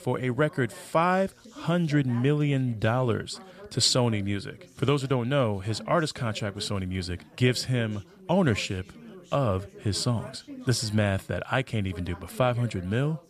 for a record 500 million dollars to Sony Music. For those who don't know, his artist contract with Sony Music gives him ownership of his songs. This is math that I can't even do, but 500 mil.